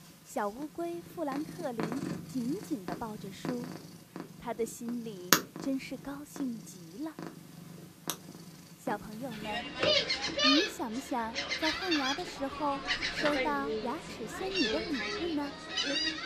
小乌龟富兰克林紧紧地抱着书，他的心里真是高兴极了。小朋友们，你想不想在换牙的时候收到牙齿仙女的礼物呢